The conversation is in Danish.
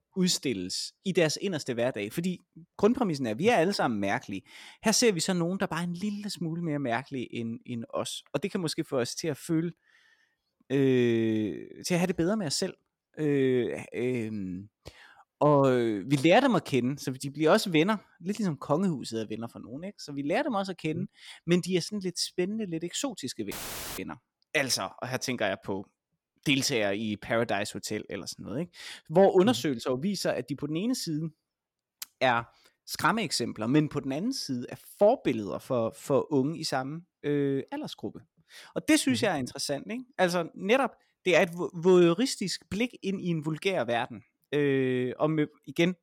udstilles i deres inderste hverdag. Fordi grundpræmissen er, at vi er alle sammen mærkelige. Her ser vi så nogen, der bare er en lille smule mere mærkelige end, end os, og det kan måske få os til at føle, øh, til at have det bedre med os selv. Øh, øh, og øh, vi lærer dem at kende, så de bliver også venner. Lidt ligesom Kongehuset er venner for nogen ikke? Så vi lærer dem også at kende, mm. men de er sådan lidt spændende, lidt eksotiske venner. Altså, og her tænker jeg på deltagere i Paradise Hotel eller sådan noget, ikke? hvor undersøgelser viser, at de på den ene side er skræmme eksempler, men på den anden side er forbilleder for, for unge i samme øh, aldersgruppe. Og det synes mm. jeg er interessant, ikke? Altså, netop det er et voyeuristisk blik ind i en vulgær verden øh, og med, igen